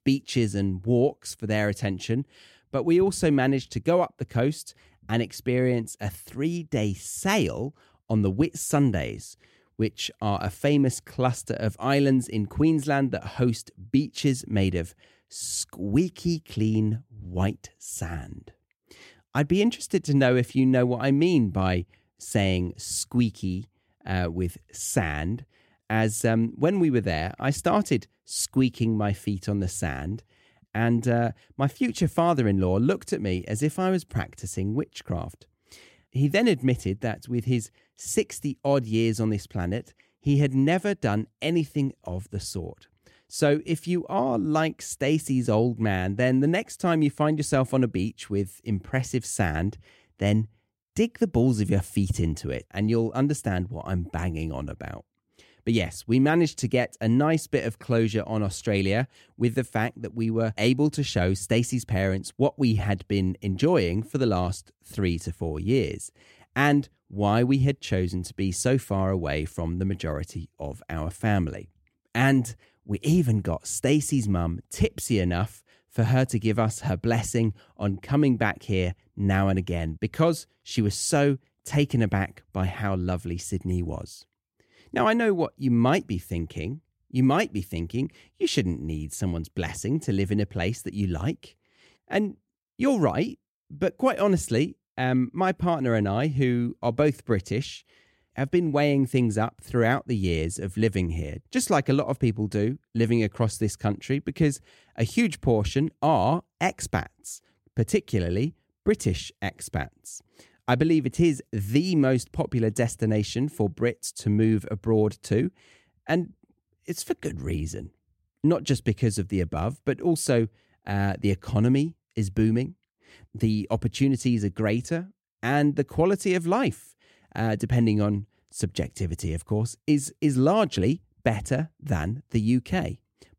beaches and walks for their attention but we also managed to go up the coast and experience a three day sail on the whitsundays which are a famous cluster of islands in Queensland that host beaches made of squeaky clean white sand. I'd be interested to know if you know what I mean by saying squeaky uh, with sand, as um, when we were there, I started squeaking my feet on the sand, and uh, my future father in law looked at me as if I was practicing witchcraft he then admitted that with his sixty odd years on this planet he had never done anything of the sort so if you are like stacy's old man then the next time you find yourself on a beach with impressive sand then dig the balls of your feet into it and you'll understand what i'm banging on about Yes, we managed to get a nice bit of closure on Australia with the fact that we were able to show Stacey's parents what we had been enjoying for the last 3 to 4 years and why we had chosen to be so far away from the majority of our family. And we even got Stacey's mum tipsy enough for her to give us her blessing on coming back here now and again because she was so taken aback by how lovely Sydney was. Now, I know what you might be thinking. You might be thinking, you shouldn't need someone's blessing to live in a place that you like. And you're right, but quite honestly, um, my partner and I, who are both British, have been weighing things up throughout the years of living here, just like a lot of people do living across this country, because a huge portion are expats, particularly British expats. I believe it is the most popular destination for Brits to move abroad to and it's for good reason not just because of the above but also uh, the economy is booming the opportunities are greater and the quality of life uh, depending on subjectivity of course is is largely better than the UK